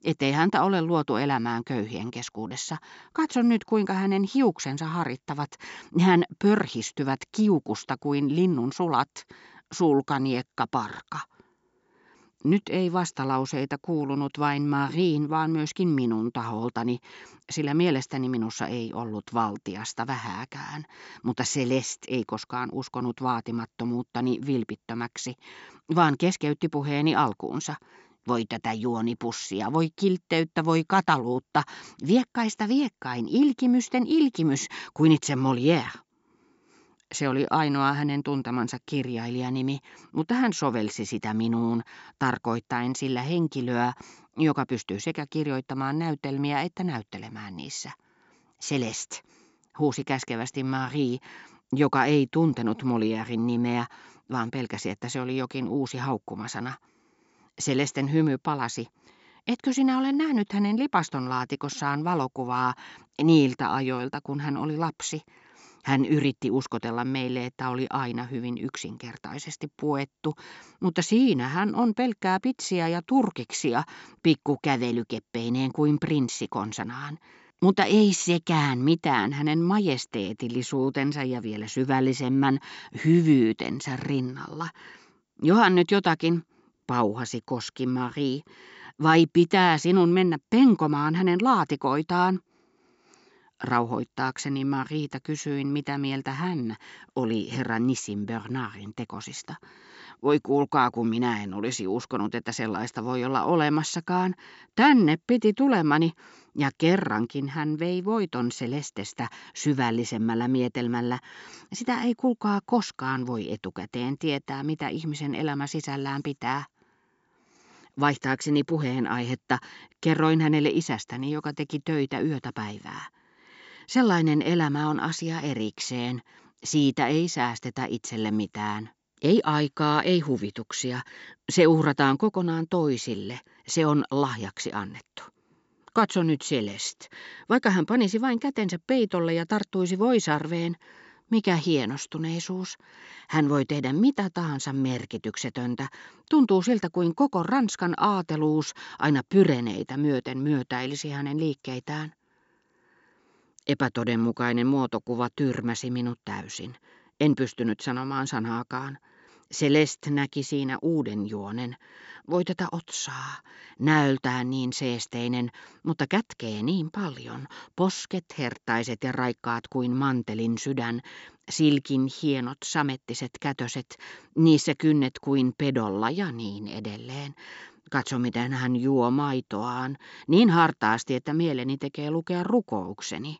ettei häntä ole luotu elämään köyhien keskuudessa. Katson nyt, kuinka hänen hiuksensa harittavat. Hän pörhistyvät kiukusta kuin linnun sulat, sulkaniekka parka nyt ei vastalauseita kuulunut vain Mariin, vaan myöskin minun taholtani, sillä mielestäni minussa ei ollut valtiasta vähääkään. Mutta Celeste ei koskaan uskonut vaatimattomuuttani vilpittömäksi, vaan keskeytti puheeni alkuunsa. Voi tätä juonipussia, voi kiltteyttä, voi kataluutta, viekkaista viekkain, ilkimysten ilkimys, kuin itse Molière. Se oli ainoa hänen tuntemansa kirjailijanimi, mutta hän sovelsi sitä minuun, tarkoittain sillä henkilöä, joka pystyy sekä kirjoittamaan näytelmiä että näyttelemään niissä. Celeste, huusi käskevästi Marie, joka ei tuntenut Moliärin nimeä, vaan pelkäsi, että se oli jokin uusi haukkumasana. Celesten hymy palasi. Etkö sinä ole nähnyt hänen lipastonlaatikossaan valokuvaa niiltä ajoilta, kun hän oli lapsi? Hän yritti uskotella meille, että oli aina hyvin yksinkertaisesti puettu, mutta siinähän on pelkkää pitsiä ja turkiksia pikkukävelykeppeineen kuin prinssikonsanaan. Mutta ei sekään mitään hänen majesteetillisuutensa ja vielä syvällisemmän hyvyytensä rinnalla. Johan nyt jotakin, pauhasi koski Marie. Vai pitää sinun mennä penkomaan hänen laatikoitaan? Rauhoittaakseni Marita kysyin, mitä mieltä hän oli herra Nissin Bernardin tekosista. Voi kuulkaa, kun minä en olisi uskonut, että sellaista voi olla olemassakaan. Tänne piti tulemani, ja kerrankin hän vei voiton selestestä syvällisemmällä mietelmällä. Sitä ei kuulkaa koskaan voi etukäteen tietää, mitä ihmisen elämä sisällään pitää. Vaihtaakseni puheenaihetta, kerroin hänelle isästäni, joka teki töitä yötäpäivää. Sellainen elämä on asia erikseen. Siitä ei säästetä itselle mitään. Ei aikaa, ei huvituksia. Se uhrataan kokonaan toisille. Se on lahjaksi annettu. Katso nyt Celest. Vaikka hän panisi vain kätensä peitolle ja tarttuisi voisarveen, mikä hienostuneisuus. Hän voi tehdä mitä tahansa merkityksetöntä. Tuntuu siltä kuin koko Ranskan aateluus aina pyreneitä myöten myötäilisi hänen liikkeitään. Epätodenmukainen muotokuva tyrmäsi minut täysin. En pystynyt sanomaan sanaakaan. Selest näki siinä uuden juonen. Voi tätä otsaa, näöltään niin seesteinen, mutta kätkee niin paljon. Posket hertaiset ja raikkaat kuin mantelin sydän, silkin hienot samettiset kätöset, niissä kynnet kuin pedolla ja niin edelleen. Katso, miten hän juo maitoaan niin hartaasti, että mieleni tekee lukea rukoukseni,